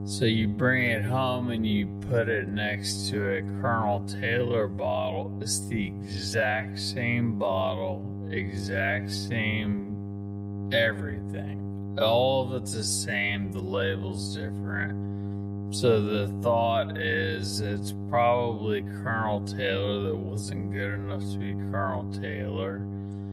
so you bring it home and you put it next to a colonel taylor bottle it's the exact same bottle exact same everything all of it's the same the label's different so the thought is it's probably colonel taylor that wasn't good enough to be colonel taylor